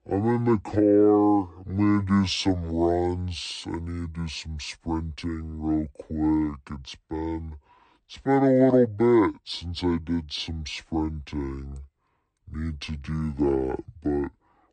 I'm in the car i'm going to do some runs. I need to do some sprinting real quick it's been It's been a little bit since I did some sprinting. Need to do that, but